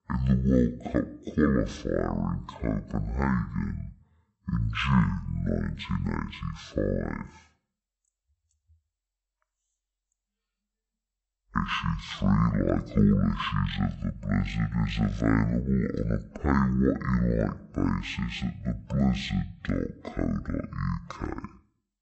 in the World Cup qualifier in Copenhagen in June 1985. Issue 3, like all issues of The Blizzard, is available on a pay-what-you-like basis at theblizzard.co.uk.